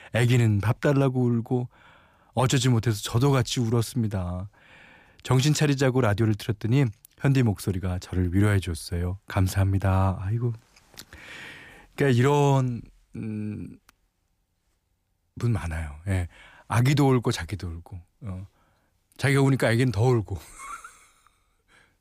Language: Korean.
아기는 밥 달라고 울고 어쩌지 못해서 저도 같이 울었습니다. 정신 차리자고 라디오를 틀었더니 현대 목소리가 저를 위로해 주었어요. 감사합니다. 아이고, 그러니까 이런 음분 많아요. 예. 아기도 울고 자기도 울고 어. 자기가 우니까 아기는 더 울고